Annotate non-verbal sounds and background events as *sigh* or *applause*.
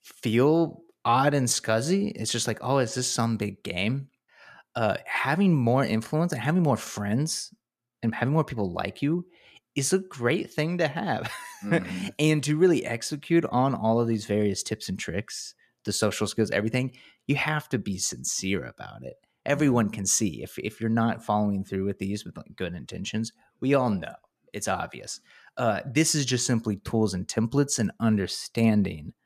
feel odd and scuzzy. It's just like, oh, is this some big game? Uh, having more influence and having more friends and having more people like you. It's a great thing to have, mm-hmm. *laughs* and to really execute on all of these various tips and tricks, the social skills, everything, you have to be sincere about it. Mm-hmm. Everyone can see if if you're not following through with these with like good intentions. We all know it's obvious. Uh This is just simply tools and templates and understanding